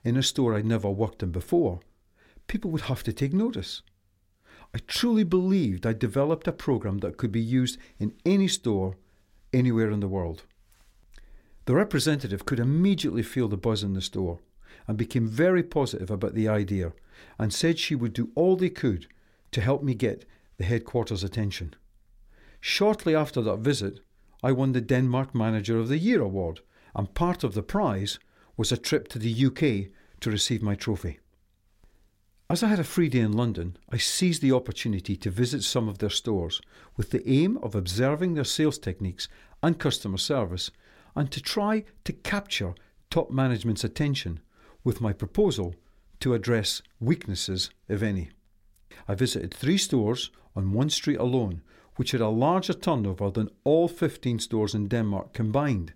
in a store I'd never worked in before, people would have to take notice. I truly believed I developed a program that could be used in any store anywhere in the world. The representative could immediately feel the buzz in the store and became very positive about the idea and said she would do all they could to help me get the headquarters' attention. Shortly after that visit, I won the Denmark Manager of the Year award, and part of the prize was a trip to the UK to receive my trophy. As I had a free day in London, I seized the opportunity to visit some of their stores with the aim of observing their sales techniques and customer service and to try to capture top management's attention with my proposal to address weaknesses, if any. I visited three stores on one street alone, which had a larger turnover than all fifteen stores in Denmark combined.